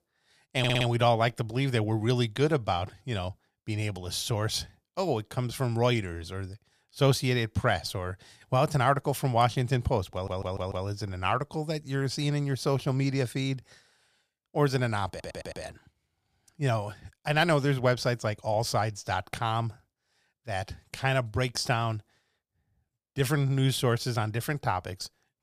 And we'd all like to believe that we're really good about, you know, being able to source, oh, it comes from Reuters or the Associated Press or, well, it's an article from Washington Post. Well, is it an article that you're seeing in your social media feed or is it an op ed? You know, and I know there's websites like allsides.com that kind of breaks down different news sources on different topics,